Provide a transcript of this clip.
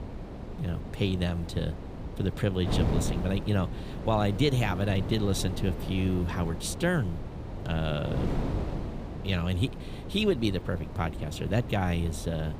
you know pay them to for the privilege of listening but I you know while I did have it I did listen to a few Howard Stern uh you know and he he would be the perfect podcaster that guy is